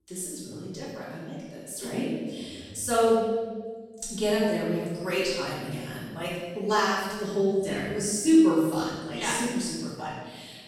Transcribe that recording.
this is really different. I like this. Mm-hmm. Right. So. Get up there, we have a great time again. Like laughed the whole dinner. It was super fun. Like yeah. super, super fun.